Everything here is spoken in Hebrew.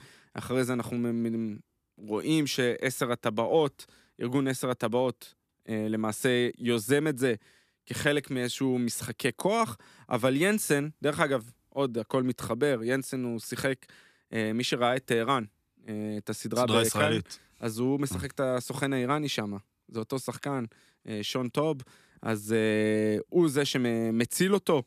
אחרי זה אנחנו מ- מ- מ- רואים שעשר הטבעות, ארגון עשר הטבעות אה, למעשה יוזם את זה כחלק מאיזשהו משחקי כוח, אבל ינסן, דרך אגב, עוד הכל מתחבר, ינסן הוא שיחק, אה, מי שראה את טהרן. את הסדרה הישראלית, ב- אז הוא משחק את הסוכן האיראני שם, זה אותו שחקן, שון טוב, אז uh, הוא זה שמציל אותו,